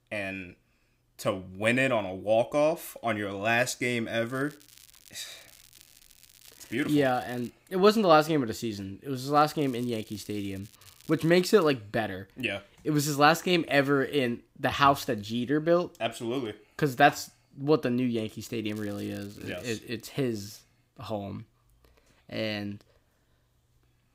and to win it on a walk off on your last game ever, it's beautiful. Yeah, and it wasn't the last game of the season. It was his last game in Yankee Stadium, which makes it like better. Yeah, it was his last game ever in the house that Jeter built. Absolutely, because that's what the new Yankee Stadium really is. Yes. It, it, it's his home and